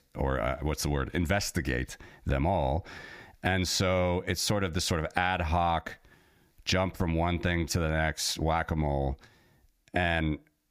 or uh, what's the word investigate them all and so it's sort of this sort of ad hoc jump from one thing to the next whack-a-mole and